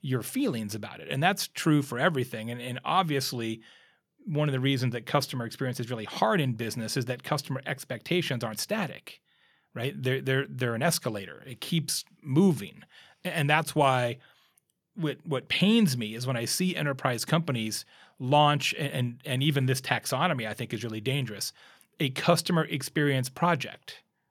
your feelings about it, and that's true for everything. And and obviously, one of the reasons that customer experience is really hard in business is that customer expectations aren't static, right? they they they're an escalator. It keeps moving, and that's why what What pains me is when I see enterprise companies launch and, and and even this taxonomy, I think is really dangerous, a customer experience project.